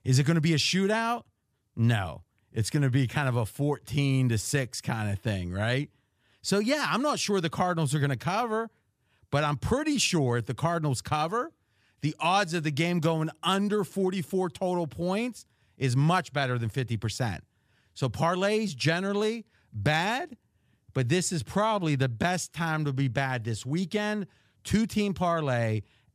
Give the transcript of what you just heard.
Is it going to be a shootout? No. It's going to be kind of a 14 to six kind of thing, right? So, yeah, I'm not sure the Cardinals are going to cover. But I'm pretty sure if the Cardinals cover, the odds of the game going under 44 total points is much better than 50%. So parlay is generally bad, but this is probably the best time to be bad this weekend. Two team parlay,